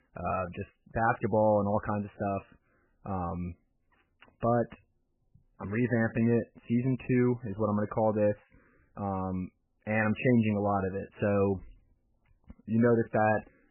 uh, just basketball and all kinds of stuff. Um, but I'm revamping it. Season two is what I'm going to call this. Um, and I'm changing a lot of it. So you notice that